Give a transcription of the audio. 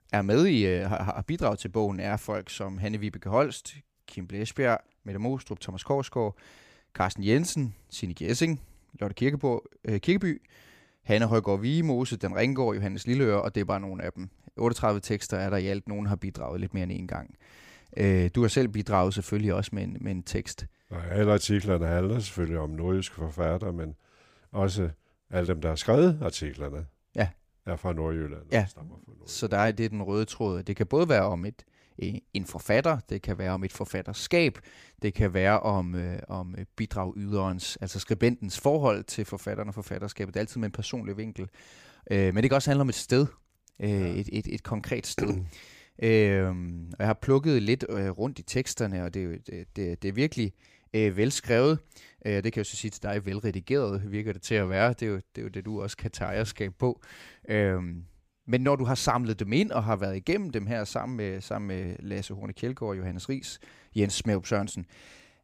er med i øh, og har bidraget til bogen, er folk som Hanne Vibeke Holst, Kim Blesbjerg, Mette Mostrup, Thomas Korsgaard, Carsten Jensen, Sinik Gessing, Lotte øh, Kirkeby, han går Højgaard Vigemose, den ringgår i Johannes Lilleøre, og det er bare nogle af dem. 38 tekster er der i alt, nogen har bidraget lidt mere end en gang. Du har selv bidraget selvfølgelig også med en, med en tekst. Og alle artiklerne handler selvfølgelig om nordjyske forfattere, men også alle dem, der har skrevet artiklerne, ja. er fra Nordjylland. Ja, fra Nordjylland. så der er, det er den røde tråd. Det kan både være om et en forfatter, det kan være om et forfatterskab, det kan være om, øh, om bidrag yderens, altså skribentens forhold til forfatteren og forfatterskabet, det er altid med en personlig vinkel. Øh, men det kan også handle om et sted, øh, et, et, et konkret sted. Øh, jeg har plukket lidt øh, rundt i teksterne, og det er, det, det er virkelig øh, velskrevet, øh, det kan jeg så sige til dig, velredigeret virker det til at være, det er jo det, er jo det du også kan tage ejerskab på. Øh, men når du har samlet dem ind og har været igennem dem her sammen med, sammen med Lasse Horne og Johannes Ries, Jens Mav Sørensen,